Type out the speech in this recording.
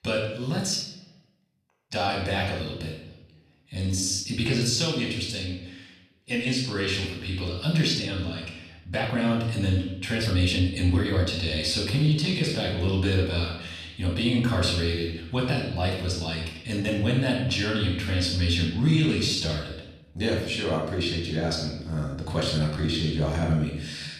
but let's dive back a little bit. And s- because it's so interesting and inspirational for people to understand like background and then transformation and where you are today so can you take us back a little bit about you know being incarcerated what that life was like and then when that journey of transformation really started yeah for sure i appreciate you asking uh the question i appreciate you all having me